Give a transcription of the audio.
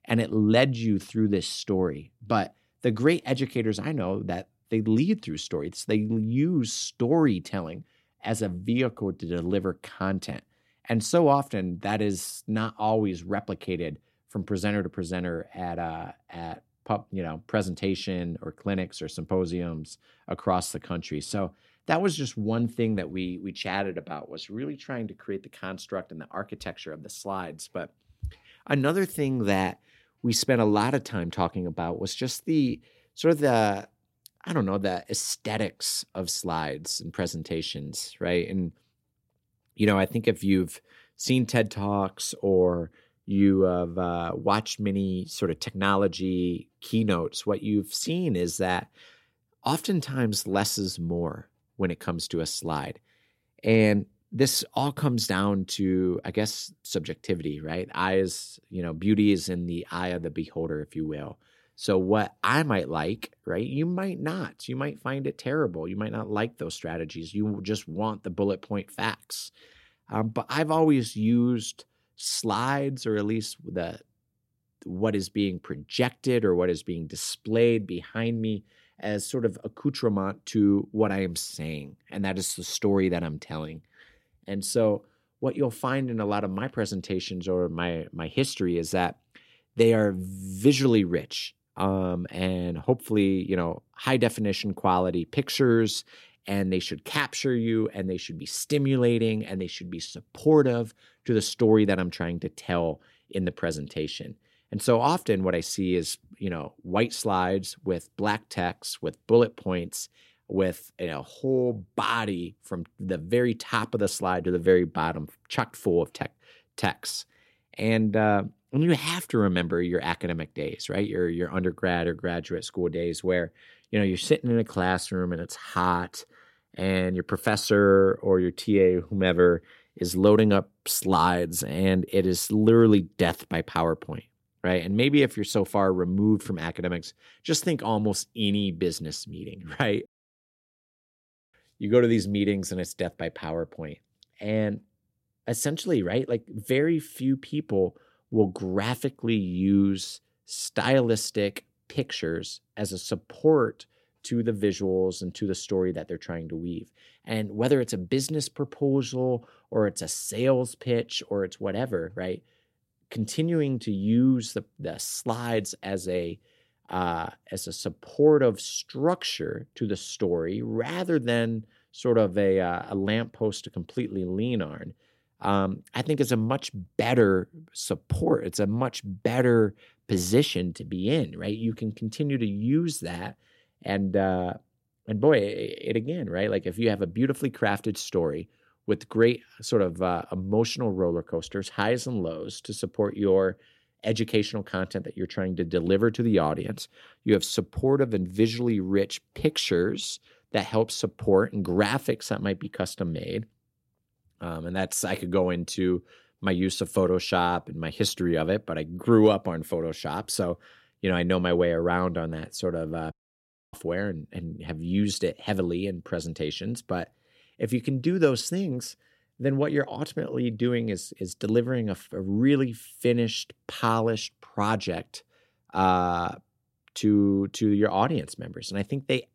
and it led you through this story but the great educators i know that they lead through stories. They use storytelling as a vehicle to deliver content, and so often that is not always replicated from presenter to presenter at uh, at you know presentation or clinics or symposiums across the country. So that was just one thing that we we chatted about was really trying to create the construct and the architecture of the slides. But another thing that we spent a lot of time talking about was just the sort of the I don't know, the aesthetics of slides and presentations, right? And, you know, I think if you've seen TED Talks or you have uh, watched many sort of technology keynotes, what you've seen is that oftentimes less is more when it comes to a slide. And this all comes down to, I guess, subjectivity, right? Eyes, you know, beauty is in the eye of the beholder, if you will. So, what I might like, right? You might not. You might find it terrible. You might not like those strategies. You just want the bullet point facts. Um, but I've always used slides or at least the, what is being projected or what is being displayed behind me as sort of accoutrement to what I am saying. And that is the story that I'm telling. And so, what you'll find in a lot of my presentations or my, my history is that they are visually rich. Um, And hopefully, you know, high definition quality pictures and they should capture you and they should be stimulating and they should be supportive to the story that I'm trying to tell in the presentation. And so often what I see is, you know, white slides with black text, with bullet points, with a whole body from the very top of the slide to the very bottom, chucked full of text. And, uh, and you have to remember your academic days, right? Your your undergrad or graduate school days, where you know you're sitting in a classroom and it's hot, and your professor or your TA, or whomever, is loading up slides, and it is literally death by PowerPoint, right? And maybe if you're so far removed from academics, just think almost any business meeting, right? you go to these meetings and it's death by PowerPoint, and. Essentially, right? Like, very few people will graphically use stylistic pictures as a support to the visuals and to the story that they're trying to weave. And whether it's a business proposal or it's a sales pitch or it's whatever, right? Continuing to use the, the slides as a uh, as a supportive structure to the story rather than sort of a, uh, a lamppost to completely lean on. Um, I think it's a much better support. It's a much better position to be in, right? You can continue to use that, and uh, and boy, it, it again, right? Like if you have a beautifully crafted story with great sort of uh, emotional roller coasters, highs and lows, to support your educational content that you're trying to deliver to the audience. You have supportive and visually rich pictures that help support, and graphics that might be custom made. Um, and that's I could go into my use of Photoshop and my history of it, but I grew up on Photoshop. So you know, I know my way around on that sort of uh, software and and have used it heavily in presentations. But if you can do those things, then what you're ultimately doing is is delivering a, a really finished, polished project uh, to to your audience members. And I think they